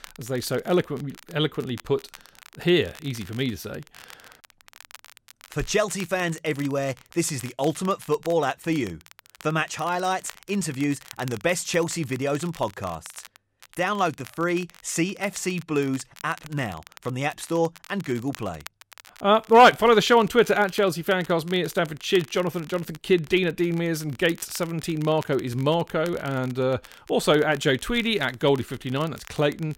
as they so eloquently, eloquently put here easy for me to say For Chelsea fans everywhere this is the ultimate football app for you for match highlights, interviews and the best Chelsea videos and podcasts download the free CFC Blues app now from the App Store and Google Play uh, right. Follow the show on Twitter at Chelsea Fancast, me at Stanford Chid, Jonathan at Jonathan Kid, Dean at Dean Mears and Gate Seventeen, Marco is Marco, and uh, also at Joe Tweedy, at Goldie Fifty Nine, that's Clayton,